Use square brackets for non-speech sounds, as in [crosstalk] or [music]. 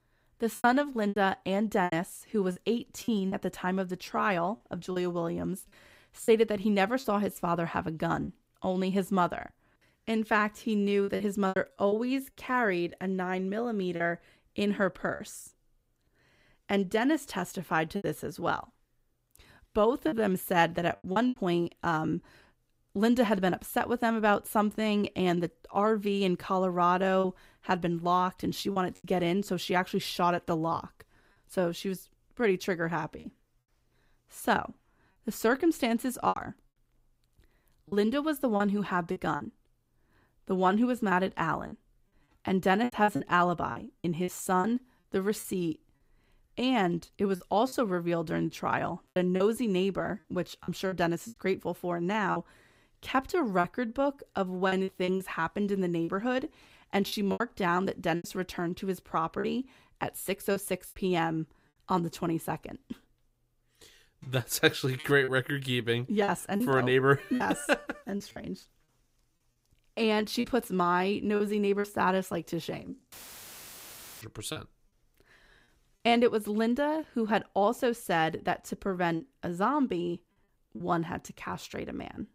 The son of Linda and Dennis, who was eighteen at the time of the trial of Julia Williams, stated that he never saw his father have a gun. Only his mother. In fact, he knew that his mother always carried a nine-millimeter in her purse. And Dennis testified to this as well. Both of them said that at one point, um, Linda had been upset with them about something, and the RV in Colorado had been locked, and she wanted to get in, so she actually shot at the lock. So she was pretty trigger happy. So the circumstances are Linda was the one who had the gun, the one who was mad at Alan, and Dennis has an alibi in his son, The Receipt and it was also revealed during the trial that a nosy neighbor which i'm sure dennis is grateful for now kept a record book of when things happened in the neighborhood and she marked down that dennis returned to his property at 6.06 p.m on the 22nd that's actually great record keeping [laughs] yes and for no, a neighbor [laughs] yes and strange and she puts my nosy neighbor status like to shame and it was Linda who had also said that to prevent a zombie, one had to castrate a man.